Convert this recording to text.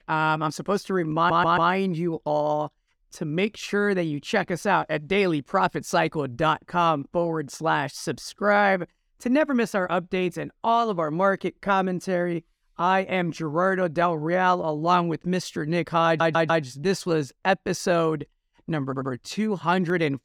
Um, I'm supposed to remind you all to make sure that you check us out at dailyprofitcycle.com forward slash subscribe to never miss our updates and all of our market commentary. I am Gerardo Del Real along with Mr. Nick Hodge. This was episode number